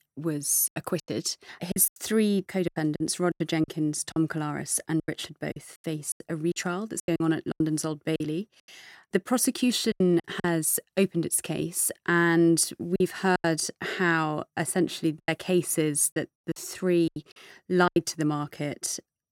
was acquitted. His three co defendants, Roger Jenkins, Tom Kolaris, and Richard, both face a retrial that's going on at London's Old Bailey the prosecution has opened its case and we've heard how essentially their case is that the three lied to the market